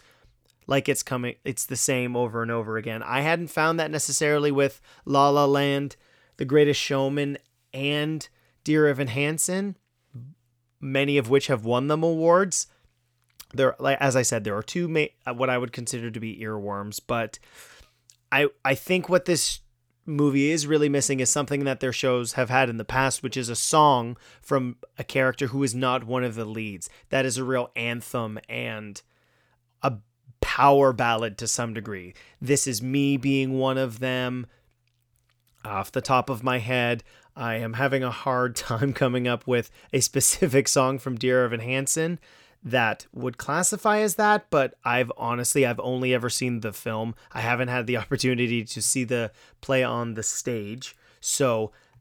like it's coming, it's the same over and over again. I hadn't found that necessarily with La La Land, The Greatest Showman, and Dear Evan Hansen, many of which have won them awards. There, like, as I said, there are two ma- what I would consider to be earworms, but I I think what this Movie is really missing is something that their shows have had in the past, which is a song from a character who is not one of the leads. That is a real anthem and a power ballad to some degree. This is me being one of them. Off the top of my head, I am having a hard time coming up with a specific song from Dear Evan Hansen. That would classify as that, but I've honestly, I've only ever seen the film. I haven't had the opportunity to see the play on the stage. So,